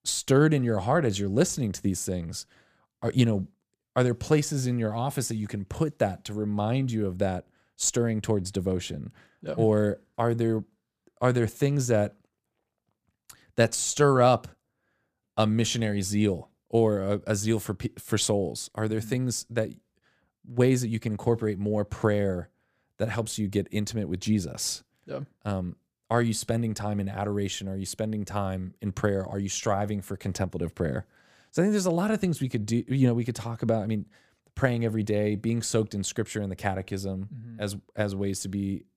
stirred in your heart as you're listening to these things are you know are there places in your office that you can put that to remind you of that stirring towards devotion yeah. or are there are there things that that stir up a missionary zeal or a, a zeal for for souls are there mm-hmm. things that ways that you can incorporate more prayer that helps you get intimate with jesus yeah um are you spending time in adoration? Are you spending time in prayer? Are you striving for contemplative prayer? So I think there's a lot of things we could do. You know, we could talk about. I mean, praying every day, being soaked in scripture and the catechism, mm-hmm. as as ways to be